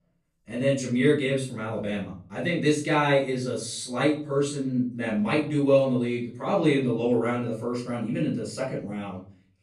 And then Jameer Gibbs from Alabama. I think this guy is a slight person that might do well in the league, probably in the lower round of the first round, even in the second round